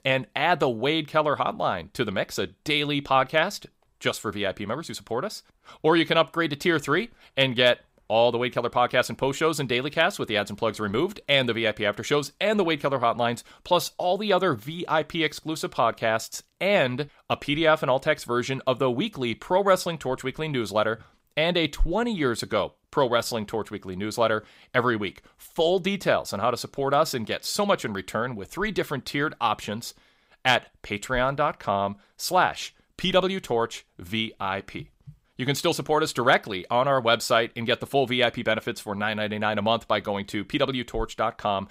and add the Wade Keller Hotline to the mix, a daily podcast just for VIP members who support us. Or you can upgrade to tier three and get all the Wade Keller podcasts and post shows and daily casts with the ads and plugs removed and the VIP after shows and the Wade Keller hotlines, plus all the other VIP exclusive podcasts and a PDF and all text version of the weekly Pro Wrestling Torch Weekly newsletter and a 20 years ago Pro Wrestling Torch Weekly newsletter every week. Full details on how to support us and get so much in return with three different tiered options at patreon.com slash PWTorchVIP. You can still support us directly on our website and get the full VIP benefits for nine ninety nine a month by going to pwtorch.com